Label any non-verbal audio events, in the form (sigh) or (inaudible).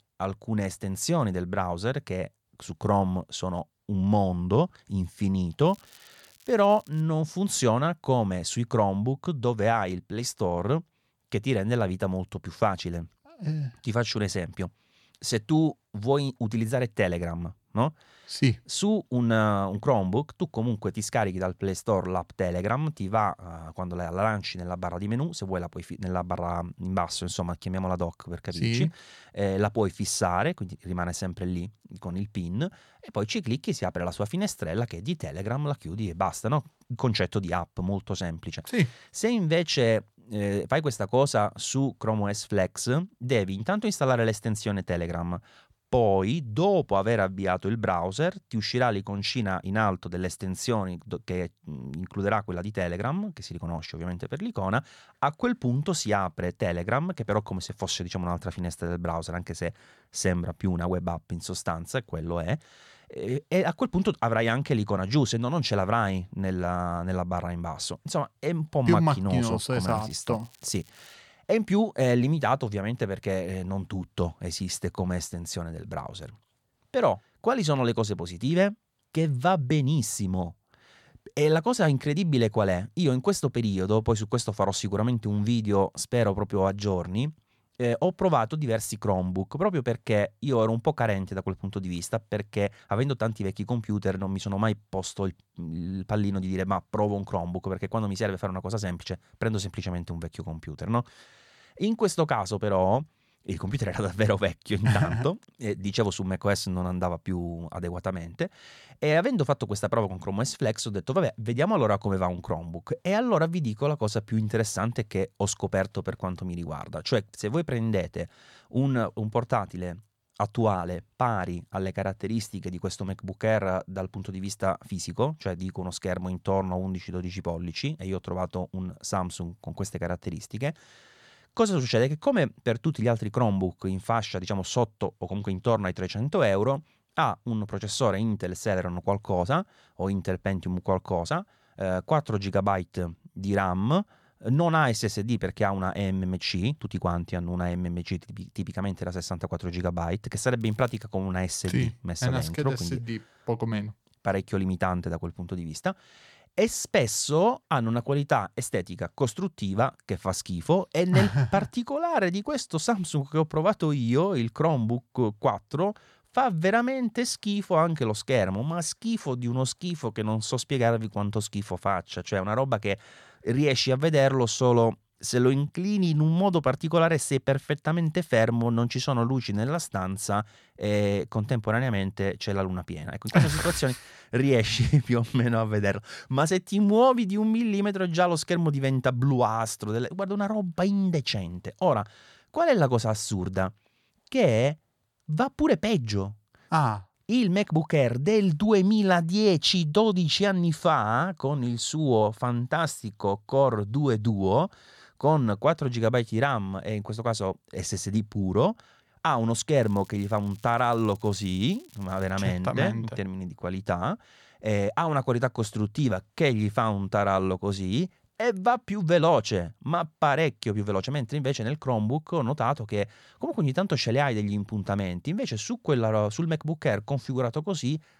alcune estensioni del browser che su Chrome sono un mondo infinito però non funziona come sui Chromebook dove hai il Play Store che ti rende la vita molto più facile. Ti faccio un esempio. Se tu vuoi utilizzare Telegram, no? sì. su un, uh, un Chromebook tu comunque ti scarichi dal Play Store l'app Telegram, ti va, uh, quando la lanci nella barra di menu, se vuoi la puoi nella barra in basso, insomma, chiamiamola doc per capirci, sì. eh, la puoi fissare, quindi rimane sempre lì con il pin, e poi ci clicchi e si apre la sua finestrella che è di Telegram, la chiudi e basta, no? Il concetto di app, molto semplice. Sì. Se invece... Eh, fai questa cosa su Chrome S Flex. Devi intanto installare l'estensione Telegram. Poi, dopo aver avviato il browser, ti uscirà l'iconcina in alto delle estensioni, che includerà quella di Telegram, che si riconosce ovviamente per l'icona. A quel punto si apre Telegram, che, però, è come se fosse, diciamo, un'altra finestra del browser, anche se sembra più una web app in sostanza, e quello è. E a quel punto avrai anche l'icona giù, se no non ce l'avrai nella, nella barra in basso. Insomma, è un po' macchinoso esatto. come esistero. Sì. E in più è limitato ovviamente perché non tutto esiste come estensione del browser. Però quali sono le cose positive? Che va benissimo. E la cosa incredibile qual è? Io in questo periodo, poi su questo farò sicuramente un video, spero proprio a giorni. Eh, ho provato diversi Chromebook proprio perché io ero un po' carente da quel punto di vista. Perché, avendo tanti vecchi computer, non mi sono mai posto il, il pallino di dire ma provo un Chromebook. Perché, quando mi serve fare una cosa semplice, prendo semplicemente un vecchio computer, no? In questo caso, però il computer era davvero vecchio intanto, e, dicevo su macOS non andava più adeguatamente e avendo fatto questa prova con Chrome OS Flex ho detto vabbè vediamo allora come va un Chromebook e allora vi dico la cosa più interessante che ho scoperto per quanto mi riguarda cioè se voi prendete un, un portatile attuale pari alle caratteristiche di questo MacBook Air dal punto di vista fisico cioè dico uno schermo intorno a 11-12 pollici e io ho trovato un Samsung con queste caratteristiche Cosa succede? Che come per tutti gli altri Chromebook in fascia, diciamo sotto o comunque intorno ai 300 euro ha un processore Intel Celeron qualcosa o Intel Pentium qualcosa, eh, 4 GB di RAM, non ha SSD perché ha una MMC. Tutti quanti hanno una MMC tip- tipicamente da 64 GB, che sarebbe in pratica come una SD sì, messa in meno. parecchio limitante da quel punto di vista. E spesso hanno una qualità estetica costruttiva che fa schifo. E nel (ride) particolare di questo Samsung che ho provato io, il Chromebook 4 fa veramente schifo anche lo schermo, ma schifo di uno schifo che non so spiegarvi quanto schifo faccia. Cioè, una roba che riesci a vederlo solo. Se lo inclini in un modo particolare, se è perfettamente fermo, non ci sono luci nella stanza, e contemporaneamente c'è la luna piena. Ecco, in questa situazione (ride) riesci più o meno a vederlo. Ma se ti muovi di un millimetro, già lo schermo diventa bluastro, delle... guarda una roba indecente. Ora, qual è la cosa assurda? Che va pure peggio ah. il MacBook Air del 2010 12 anni fa, con il suo fantastico Core 2-2. Con 4 GB di RAM e in questo caso SSD puro, ha uno schermo che gli fa un tarallo così, ma veramente, Certamente. in termini di qualità. Eh, ha una qualità costruttiva che gli fa un tarallo così e va più veloce, ma parecchio più veloce. Mentre invece, nel Chromebook ho notato che comunque ogni tanto ce le hai degli impuntamenti, invece, su quella, sul MacBook Air configurato così.